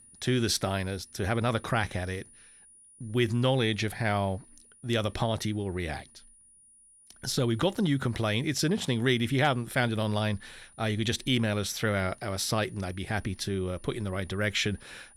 to the Steiners to have another crack at it with knowledge of how the other party will react. So we've got the new complaint. It's an interesting read. If you haven't found it online, uh, you could just email us through our, our site and I'd be happy to uh, put you in the right direction.